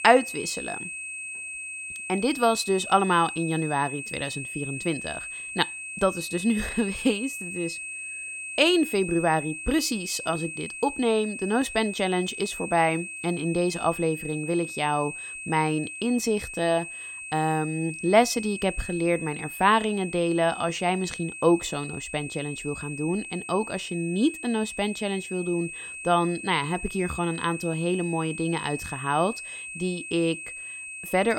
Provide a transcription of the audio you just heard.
uitwisselen. En dit was dus allemaal in januari 2024. Nou. Dat is dus nu geweest. Het is 1 februari, precies, als ik dit opneem. De No Spend Challenge is voorbij. En in deze aflevering wil ik jou mijn inzichten, um, lessen die ik heb geleerd, mijn ervaringen delen. Als jij misschien ook zo'n No Spend Challenge wil gaan doen. En ook als je niet een No Spend Challenge wil doen, dan nou ja, heb ik hier gewoon een aantal hele mooie dingen uitgehaald. Die ik verder